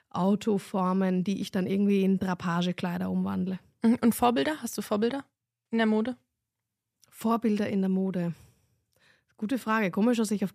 Autoformen, die ich dann irgendwie in Drapagekleider umwandle. Und Vorbilder? Hast du Vorbilder in der Mode? Vorbilder in der Mode. Gute Frage. Komisch, dass ich auf